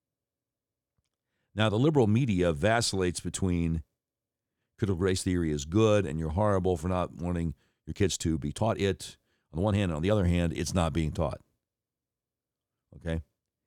Now, the liberal media vacillates between critical race theory is good and you're horrible for not wanting your kids to be taught it on the one hand, and on the other hand, it's not being taught. Okay?